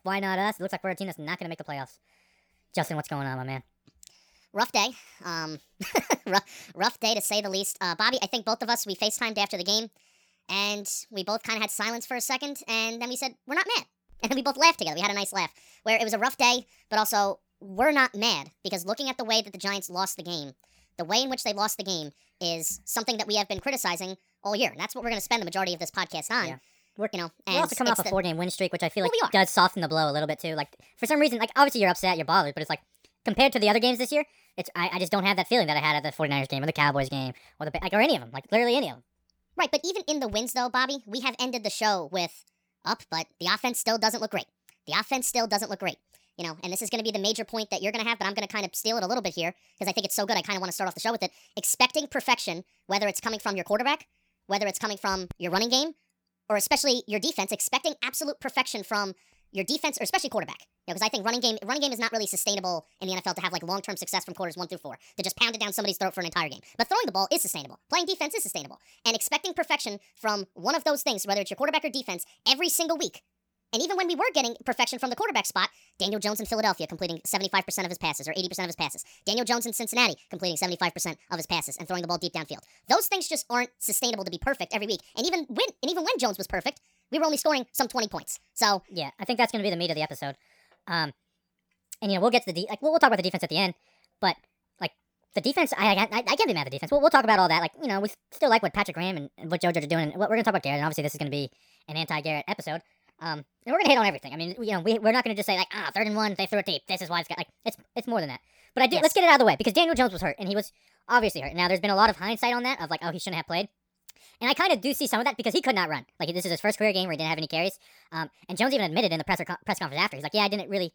why not us, it looks like we're a team that's not going to make the playoffs. Justin, what's going on, my man? Rough day. Um, rough, rough day to say the least. Uh, Bobby, I think both of us, we FaceTimed after the game and we both kind of had silence for a second and then we said, We're not mad. And then we both laughed together. We had a nice laugh where it was a rough day, but also we're not mad because looking at the way that the Giants lost the game, the way in which they lost the game is something that we have been criticizing all year and that's what we're going to spend the majority of this podcast on yeah. we're, you know and we're also coming off a the, four game win streak which i feel well like we are. does soften the blow a little bit too like for some reason like obviously you're upset you're bothered but it's like compared to the other games this year it's I, I just don't have that feeling that i had at the 49ers game or the cowboys game or the like or any of them like literally any of them right but even in the wins though bobby we have ended the show with up, but the offense still doesn't look great. The offense still doesn't look great. You know, and this is going to be the major point that you're going to have, but I'm going to kind of steal it a little bit here because I think it's so good. I kind of want to start off the show with it. Expecting perfection, whether it's coming from your quarterback, whether it's coming from your running game, or especially your defense, expecting absolute perfection from your defense or especially quarterback you because know, i think running game running game is not really sustainable in the nfl to have like long term success from quarters one through four to just pound it down somebody's throat for an entire game but throwing the ball is sustainable playing defense is sustainable and expecting perfection from one of those things whether it's your quarterback or defense every single week and even when we were getting perfection from the quarterback spot Daniel Jones in Philadelphia completing seventy-five percent of his passes or eighty percent of his passes. Daniel Jones in Cincinnati completing seventy-five percent of his passes and throwing the ball deep downfield. Those things just aren't sustainable to be perfect every week. And even when and even when Jones was perfect, we were only scoring some twenty points. So yeah, I think that's going to be the meat of the episode. Um, and you know, we'll get to the de- like we'll we'll talk about the defense at the end, but like. The defense, I, I I can't be mad at the defense. We'll, we'll talk about all that. Like you know, we still like what Patrick Graham and, and what Joe Judge are doing, and what we're going to talk about Garrett. And obviously, this is going to be an anti-Garrett episode. Um, and we're going to hit on everything. I mean, you know, we we're not going to just say like ah oh, third and one they threw it deep. This is why this guy like it's it's more than that. But I do yes. let's get it out of the way because Daniel Jones was hurt and he was obviously hurt. Now there's been a lot of hindsight on that of like oh he shouldn't have played and i kind of do see some of that because he could not run like this is his first career game where he didn't have any carries um, and jones even admitted in the press, or co- press conference after he's like yeah i didn't really